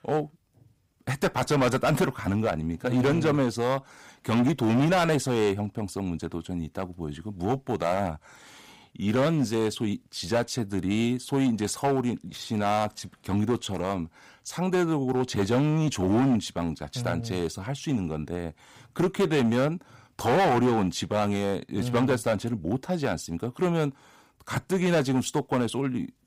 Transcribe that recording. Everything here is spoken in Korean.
어, 혜택 받자마자 딴 데로 가는 거 아닙니까? 이런 네. 점에서 경기도민 안에서의 형평성 문제도 전는 있다고 보여지고 무엇보다 이런 제 소위 지자체들이 소위 이제 서울이나 경기도처럼 상대적으로 재정이 좋은 지방 자치 단체에서 음. 할수 있는 건데 그렇게 되면 더 어려운 지방의 지방 자치 단체를 못 하지 않습니까? 그러면 가뜩이나 지금 수도권에 쏠리